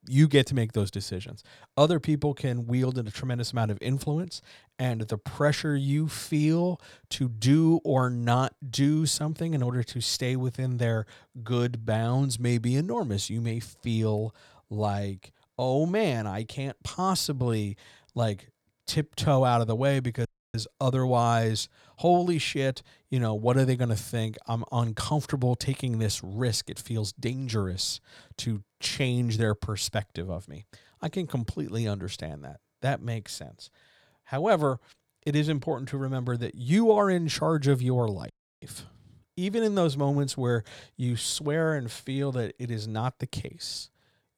you get to make those decisions other people can wield a tremendous amount of influence and the pressure you feel to do or not do something in order to stay within their good bounds may be enormous you may feel like oh man i can't possibly like Tiptoe out of the way because otherwise, holy shit, you know, what are they going to think? I'm uncomfortable taking this risk. It feels dangerous to change their perspective of me. I can completely understand that. That makes sense. However, it is important to remember that you are in charge of your life. Even in those moments where you swear and feel that it is not the case.